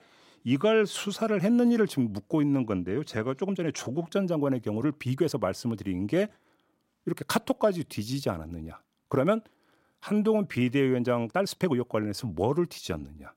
이걸 수사를 했는 지를 지금 묻고 있는 건데요 제가 조금 전에 조국 전 장관의 경우를 비교해서 말씀을 드린 게 이렇게 카톡까지 뒤지지 않았느냐 그러면 한동훈 비대위원장 딸 스펙 의혹 관련해서 뭐를 뒤지 않느냐